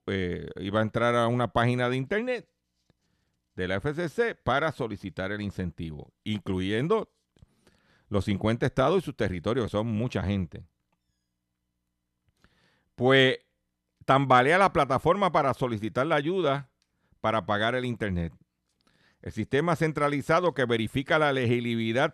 Eh, iba a entrar a una página de Internet. De la FCC para solicitar el incentivo, incluyendo los 50 estados y sus territorios, que son mucha gente. Pues tambalea la plataforma para solicitar la ayuda para pagar el Internet. El sistema centralizado que verifica la legibilidad